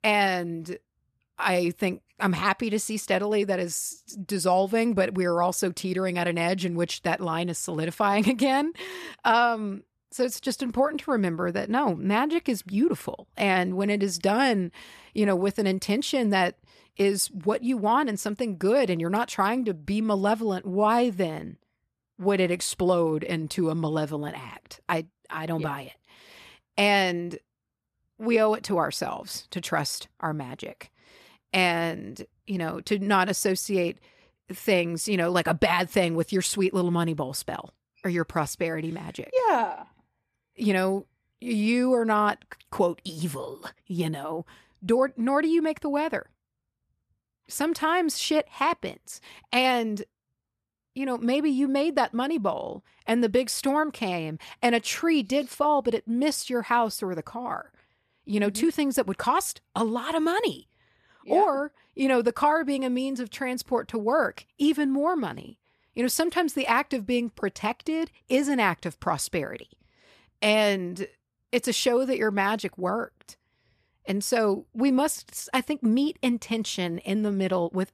and i think i'm happy to see steadily that is dissolving but we are also teetering at an edge in which that line is solidifying again um so it's just important to remember that no magic is beautiful and when it is done you know with an intention that is what you want and something good and you're not trying to be malevolent why then would it explode into a malevolent act i, I don't yeah. buy it and we owe it to ourselves to trust our magic and you know to not associate things you know like a bad thing with your sweet little money bowl spell or your prosperity magic yeah you know, you are not, quote, evil, you know, nor, nor do you make the weather. Sometimes shit happens. And, you know, maybe you made that money bowl and the big storm came and a tree did fall, but it missed your house or the car. You know, mm-hmm. two things that would cost a lot of money. Yeah. Or, you know, the car being a means of transport to work, even more money. You know, sometimes the act of being protected is an act of prosperity and it's a show that your magic worked. And so we must I think meet intention in the middle with